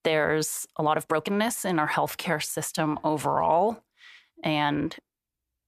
there's a lot of brokenness in our healthcare system overall and